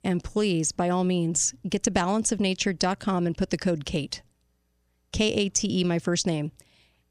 And please, by all means, get to balanceofnature.com and put the code KATE, K A T E, my first name.